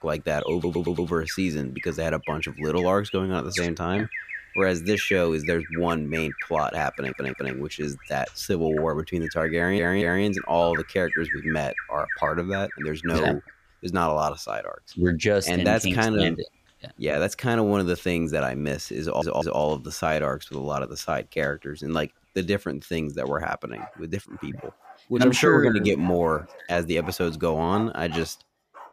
like that over a season because they had a bunch of little arcs going on at the same time yeah. whereas this show is there's one main plot happening which is that civil war between the Targaryens and all the characters we've met are a part of that and there's no yeah. there's not a lot of side arcs. We're just And in that's kind expanded. of yeah, that's kind of one of the things that I miss is all of the side arcs with a lot of the side characters and like the different things that were happening with different people. Right. Which I'm sure, sure we're going to get more exactly. as the episodes go on. I just